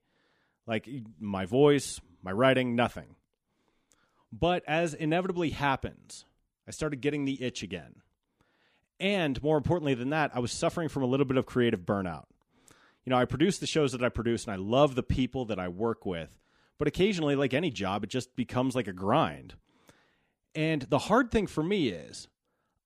Like, my voice, my writing, nothing. But as inevitably happens, I started getting the itch again. And more importantly than that, I was suffering from a little bit of creative burnout. You know, I produce the shows that I produce and I love the people that I work with. But occasionally, like any job, it just becomes like a grind. And the hard thing for me is,